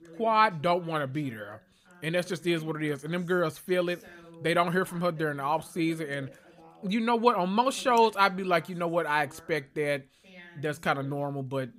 quad don't want to be there and that's just is what it is and them girls feel it they don't hear from her during the off season and you know what on most shows i'd be like you know what i expect that that's kind of normal but